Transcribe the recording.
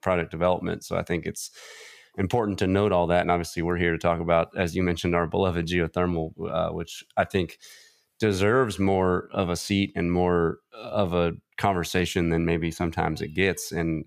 product development so i think it's Important to note all that. And obviously, we're here to talk about, as you mentioned, our beloved geothermal, uh, which I think deserves more of a seat and more of a conversation than maybe sometimes it gets. And,